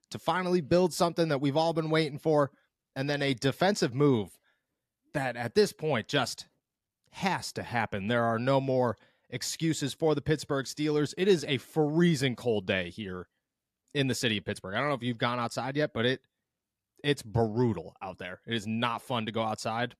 to finally build something that we've all been waiting for. And then a defensive move that at this point just has to happen. There are no more excuses for the Pittsburgh Steelers. It is a freezing cold day here in the city of Pittsburgh. I don't know if you've gone outside yet, but it. It's brutal out there. It is not fun to go outside.